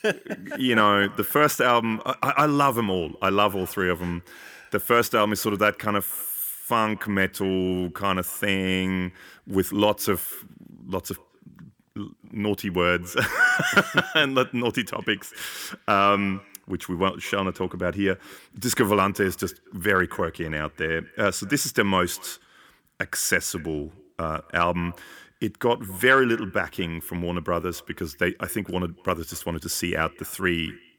you know, the first album, I, I love them all. I love all three of them. The first album is sort of that kind of funk metal kind of thing with lots of lots of naughty words. and not naughty topics, um, which we won't to talk about here. Disco Volante is just very quirky and out there. Uh, so this is their most accessible uh, album. It got very little backing from Warner Brothers because they, I think, Warner Brothers just wanted to see out the three